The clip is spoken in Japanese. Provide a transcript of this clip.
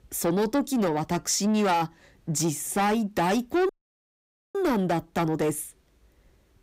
その時の私には実際大困難だったのです